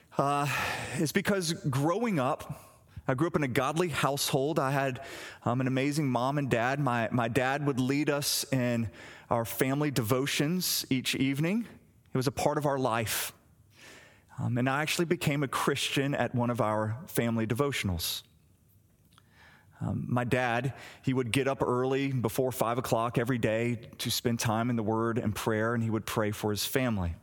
uh, is because growing up, I grew up in a godly household. I had um, an amazing mom and dad. My my dad would lead us in. Our family devotions each evening. It was a part of our life. Um, and I actually became a Christian at one of our family devotionals. Um, my dad, he would get up early before five o'clock every day to spend time in the Word and prayer, and he would pray for his family.